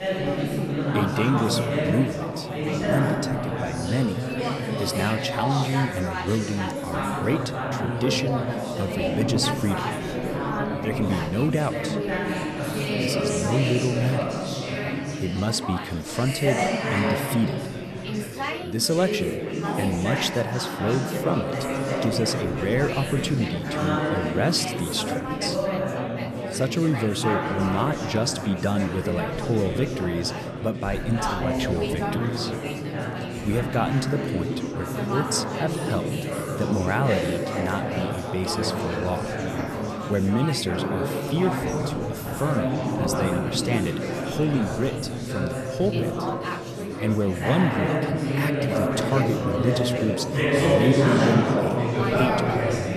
A dangerous movement, undetected by many, is now challenging and eroding our great tradition of religious freedom. There can be no doubt. This is no little matter. It must be confronted and defeated. This election, and much that has flowed from it, gives us a rare opportunity to arrest these trends. Such a reversal will not just be done with electoral victories but by intellectual victories. We have gotten to the point where courts have held that morality cannot be a basis for law, where ministers are fearful to affirm as they understand it holy writ from the pulpit, and where one group can actively target religious groups by labeling them a hate group